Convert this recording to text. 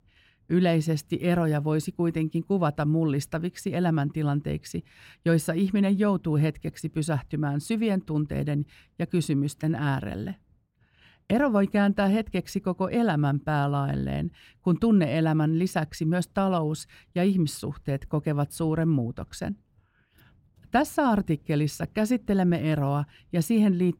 Yleisesti eroja voisi kuitenkin kuvata mullistaviksi elämäntilanteiksi, joissa ihminen joutuu hetkeksi pysähtymään syvien tunteiden ja kysymysten äärelle. Ero voi kääntää hetkeksi koko elämän päälaelleen, kun tunne-elämän lisäksi myös talous ja ihmissuhteet kokevat suuren muutoksen. Tässä artikkelissa käsittelemme eroa ja siihen